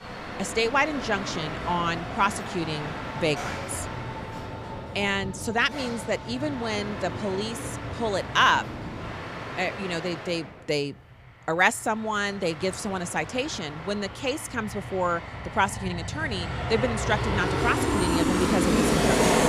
a statewide injunction on prosecuting vagrants and so that means that even when the police pull it up uh, you know they they they Arrest someone, they give someone a citation. When the case comes before the prosecuting attorney, they've been instructed not to prosecute any of them because of this injunction.